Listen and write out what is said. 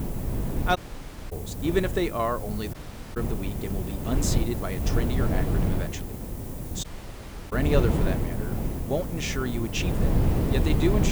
I goals, even if they are only the flavor of the week and will be unseated by a trendier acronym eventually. SMART or any other for that matter, won't ensure you achieve them, yet they do